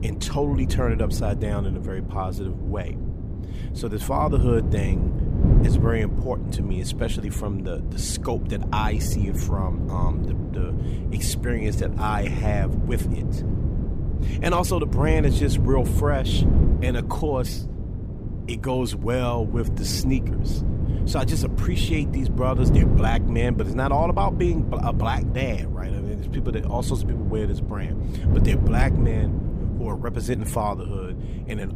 and totally turn it upside down in a very positive way. So this fatherhood thing is very important to me, especially from the the scope that I see it from, um, the the experience that I have with it, and also the brand is just real fresh. And of course, it goes well with the sneakers. So, I just appreciate these brothers. They're black men, but it's not all about being bl- a black dad, right? I mean, there's people that all sorts of people wear this brand, but they're black men who are representing fatherhood. And in